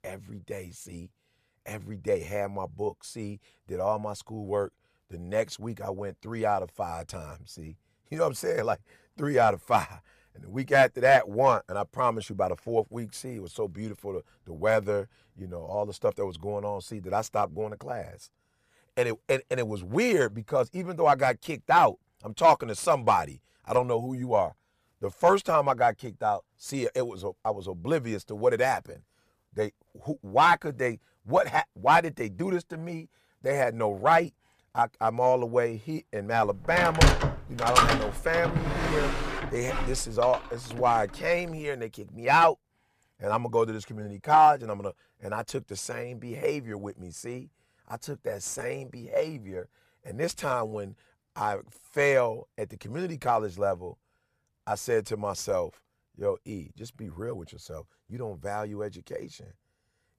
every day. See, every day had my book. See, did all my schoolwork. The next week, I went three out of five times. See, you know what I'm saying? Like three out of five. And the week after that, one. And I promise you, by the fourth week, see, it was so beautiful—the the weather, you know, all the stuff that was going on. See, that I stopped going to class. And it and, and it was weird because even though I got kicked out, I'm talking to somebody. I don't know who you are. The first time I got kicked out, see it was, a, I was oblivious to what had happened. They, who, why could they, what, ha, why did they do this to me? They had no right. I, I'm all the way here in Alabama. You know, I don't have no family here. They, this is all, this is why I came here and they kicked me out and I'm gonna go to this community college and I'm gonna, and I took the same behavior with me. See, I took that same behavior. And this time when, i fail at the community college level i said to myself yo e just be real with yourself you don't value education